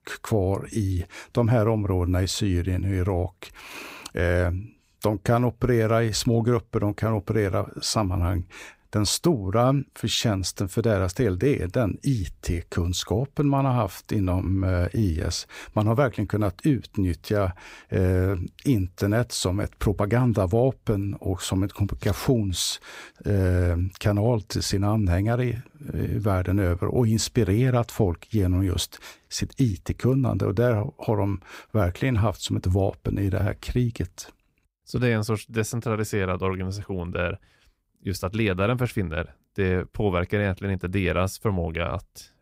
kvar i de här områdena i Syrien och Irak. De kan operera i små grupper, de kan operera i sammanhang. Den stora förtjänsten för deras del, det är den it-kunskapen man har haft inom IS. Man har verkligen kunnat utnyttja eh, internet som ett propagandavapen och som ett kommunikationskanal eh, till sina anhängare i, i världen över och inspirerat folk genom just sitt it-kunnande och där har de verkligen haft som ett vapen i det här kriget. Så det är en sorts decentraliserad organisation där just att ledaren försvinner, det påverkar egentligen inte deras förmåga att